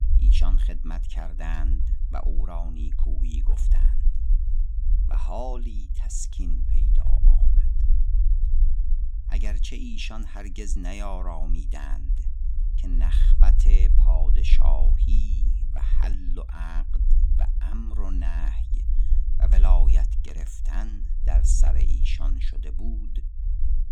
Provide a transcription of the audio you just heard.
ایشان خدمت کردند و او را نیکویی گفتند و حالی تسکین پیدا آمد اگرچه ایشان هرگز نیارامیدند که نخوت پادشاهی و حل و عقد و امر و نهی و ولایت گرفتن در سر ایشان شده بود